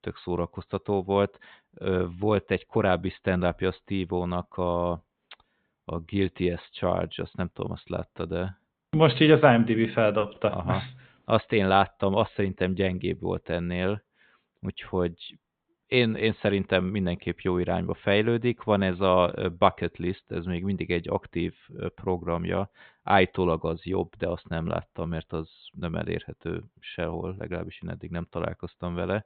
tök szórakoztató volt. Ö, volt egy korábbi stand a steve a a Guilty as Charge, azt nem tudom, azt látta, de... Most így az IMDb feldobta. Aha. Azt én láttam, azt szerintem gyengébb volt ennél, úgyhogy én, én szerintem mindenképp jó irányba fejlődik. Van ez a Bucket List, ez még mindig egy aktív programja. Állítólag az jobb, de azt nem láttam, mert az nem elérhető sehol, legalábbis én eddig nem találkoztam vele